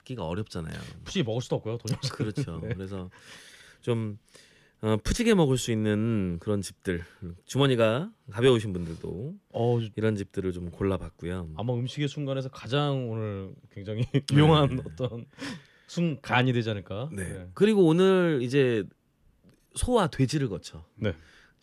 어렵잖아요. 푸지 먹을 수도 없고요. 그렇죠. 네. 그래서 좀 어푸지게 먹을 수 있는 그런 집들 주머니가 가벼우신 분들도 어, 이런 집들을 좀 골라봤고요. 아마 음식의 순간에서 가장 오늘 굉장히 네. 유용한 어떤 순 간이 되지 않을까. 네. 네. 그리고 오늘 이제 소와 돼지를 거쳐 네.